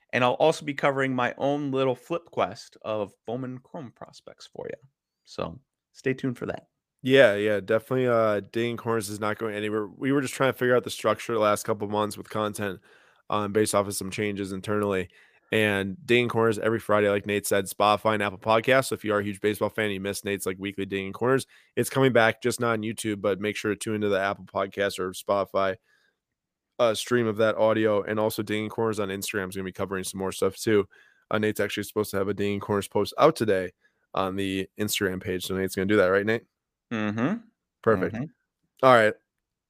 and I'll also be covering my own little flip quest of Bowman Chrome prospects for you. So stay tuned for that. Yeah, yeah, definitely. Uh, Digging corners is not going anywhere. We were just trying to figure out the structure the last couple of months with content um, based off of some changes internally. And ding corners every Friday, like Nate said, Spotify and Apple Podcast. So, if you are a huge baseball fan, you miss Nate's like weekly ding corners, it's coming back just not on YouTube. But make sure to tune into the Apple Podcast or Spotify uh, stream of that audio. And also, ding corners on Instagram is going to be covering some more stuff too. Uh, Nate's actually supposed to have a ding corners post out today on the Instagram page. So, Nate's going to do that, right, Nate? Mm hmm. Perfect. Mm-hmm. All right.